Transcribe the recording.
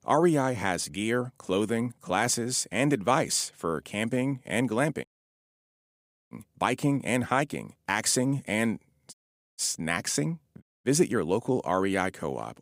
REI has gear, clothing, classes and advice for camping and glamping, biking and hiking, axing and snacking. Visit your local REI co-op